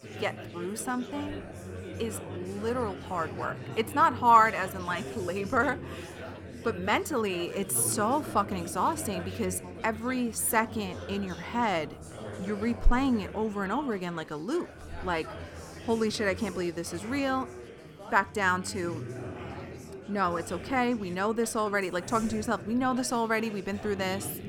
get through something is literal hard work. It's not hard as in like labor, but mentally, it's so fucking exhausting because every second in your head, you're replaying it over and over again like a loop like, holy shit, I can't believe this is real back down to no, it's okay. We know this already. Like talking to yourself, we know this already. We've been through this.